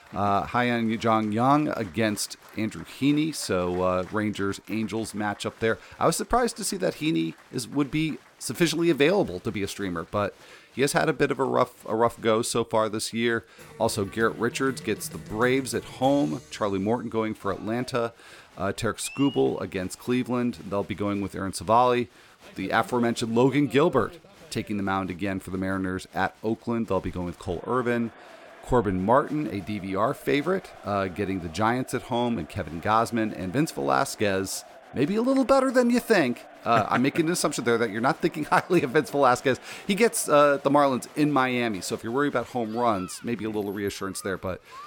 uh highangjong mm-hmm. young against Andrew Heaney so uh Rangers Angels matchup there I was surprised to see that Heaney is would be Sufficiently available to be a streamer, but he has had a bit of a rough a rough go so far this year. Also, Garrett Richards gets the Braves at home. Charlie Morton going for Atlanta. Uh, Tarek Skubel against Cleveland. They'll be going with Aaron Savali. The aforementioned Logan Gilbert taking the mound again for the Mariners at Oakland. They'll be going with Cole Irvin. Corbin Martin, a DVR favorite, uh, getting the Giants at home. And Kevin Gosman and Vince Velasquez maybe a little better than you think uh, i'm making an assumption there that you're not thinking highly of vince velasquez he gets uh, the marlins in miami so if you're worried about home runs maybe a little reassurance there but